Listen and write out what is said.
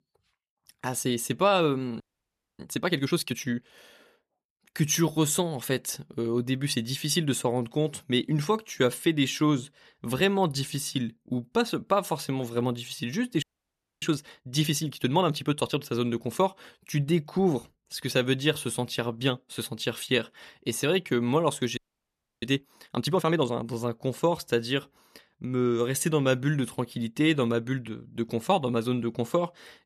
ah c'est c'est pas c'est pas quelque chose que tu que tu ressens en fait au début c'est difficile de s'en rendre compte mais une fois que tu as fait des choses vraiment difficiles ou pas pas forcément vraiment difficiles juste des choses difficiles qui te demandent un petit peu de sortir de sa zone de confort tu découvres ce que ça veut dire se sentir bien se sentir fier et c'est vrai que moi lorsque j'étais un petit peu enfermé dans un dans un confort, c'est-à-dire me rester dans ma bulle de tranquillité, dans ma bulle de, de confort, dans ma zone de confort,